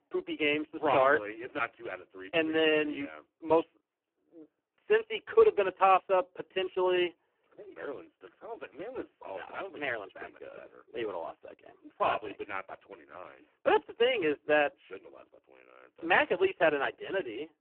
poopy games to probably, start. If not two out of three, and then three, you yeah. most since he could have been a toss up potentially. I think Maryland's took. I don't think Maryland's solid. No, but I don't think Maryland's that much good. better. They would have lost that game probably, but not by twenty nine. But that's the thing is that they shouldn't have lost by twenty nine or thirty. Mac at least had an identity.